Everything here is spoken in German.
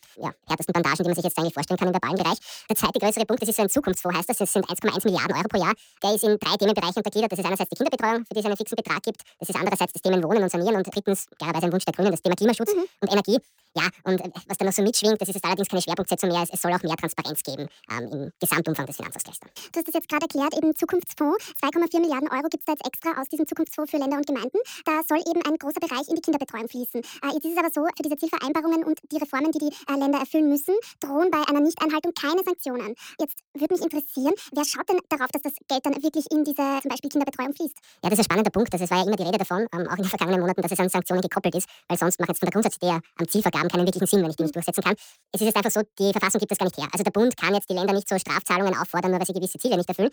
Ja. Härtesten Bandagen, die man sich jetzt eigentlich vorstellen kann im verbalen Bereich. Der zweite größere Punkt, das ist so ein Zukunftsfonds heißt das, das sind 1,1 Milliarden Euro pro Jahr. Der ist in drei Themenbereiche untergliedert. Das ist einerseits die Kinderbetreuung, für die es einen fixen Betrag gibt. Das ist andererseits das Themen Wohnen und Sanieren und drittens, klarerweise ein Wunsch der Grünen, das Thema Klimaschutz mhm. und Energie. Ja, und was da noch so mitschwingt, das ist jetzt allerdings keine Schwerpunktsetzung mehr. Es soll auch mehr Transparenz geben ähm, im Gesamtumfang des Finanzausgleichs. Dann. Du hast das jetzt gerade erklärt, eben Zukunftsfonds, 2,4 Milliarden Euro gibt es da jetzt extra aus diesem Zukunftsfonds für Länder und Gemeinden. Da soll eben ein großer Bereich in die Kinderbetreuung fließen. Jetzt ist es aber so, für diese Zielvereinbarungen und die Reformen, die die Länder erfüllen müssen, drohen bei einer Nicht-Einhaltung keine Sanktionen. Jetzt würde mich interessieren, wer schaut denn darauf, dass das Geld dann wirklich in diese zum Beispiel Kinderbetreuung fließt? Ja, das ist ein spannender Punkt, dass also es war ja immer die Rede davon, auch in den vergangenen Monaten, dass es an Sanktionen gekoppelt ist, weil sonst machen jetzt von der Grundsatzidee ja am Zielvergaben keinen wirklichen Sinn, wenn ich die mhm. nicht durchsetzen kann. Es ist jetzt einfach so, die Verfassung gibt das gar nicht her. Also der Bund kann jetzt die Länder nicht so Strafzahlungen auffordern, nur weil sie gewisse Ziele nicht erfüllen.